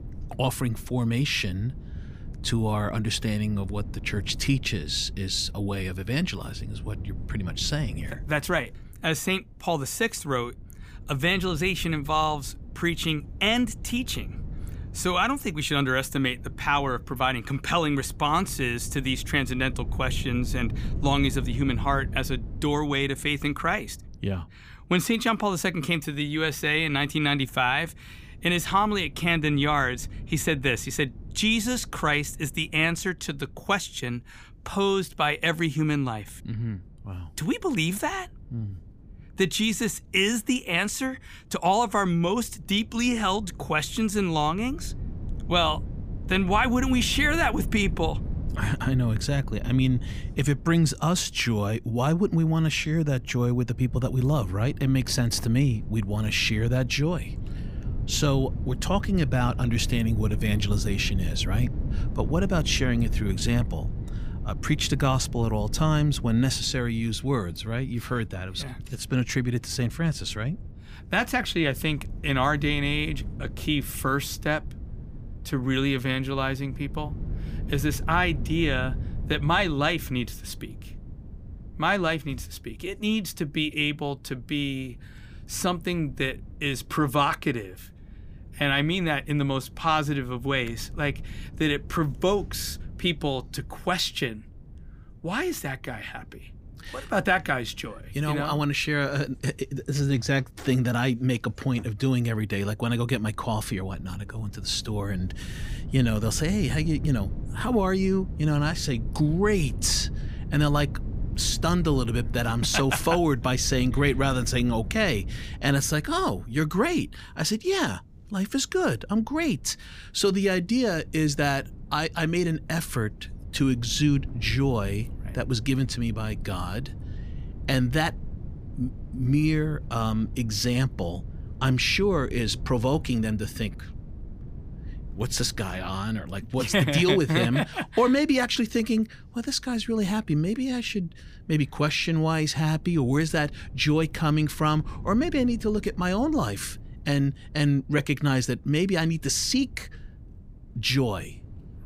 offering formation. To our understanding of what the church teaches is a way of evangelizing, is what you're pretty much saying here. That's right. As St. Paul VI wrote, evangelization involves preaching and teaching. So I don't think we should underestimate the power of providing compelling responses to these transcendental questions and longings of the human heart as a doorway to faith in Christ. Yeah. When St. John Paul II came to the USA in 1995, in his homily at Camden Yards, he said this he said, Jesus Christ is the answer to the question posed by every human life. Mm-hmm. Wow. Do we believe that? Mm. That Jesus is the answer to all of our most deeply held questions and longings? Well, then why wouldn't we share that with people? I know exactly. I mean, if it brings us joy, why wouldn't we want to share that joy with the people that we love, right? It makes sense to me. We'd want to share that joy. So, we're talking about understanding what evangelization is, right? But what about sharing it through example? Uh, preach the gospel at all times, when necessary, use words, right? You've heard that. It was, yeah. It's been attributed to St. Francis, right? That's actually, I think, in our day and age, a key first step to really evangelizing people is this idea that my life needs to speak. My life needs to speak. It needs to be able to be something that is provocative, and I mean that in the most positive of ways, like that it provokes people to question, why is that guy happy? What about that guy's joy? You know, you know? I want to share. A, this is the exact thing that I make a point of doing every day. Like when I go get my coffee or whatnot, I go into the store, and you know they'll say, "Hey, how you? You know, how are you? You know," and I say, "Great!" And they're like. Stunned a little bit that I'm so forward by saying great rather than saying okay, and it's like, oh, you're great. I said, yeah, life is good. I'm great. So the idea is that I I made an effort to exude joy right. that was given to me by God, and that mere um, example I'm sure is provoking them to think what's this guy on or like what's the deal with him or maybe actually thinking well this guy's really happy maybe i should maybe question why he's happy or where's that joy coming from or maybe i need to look at my own life and and recognize that maybe i need to seek joy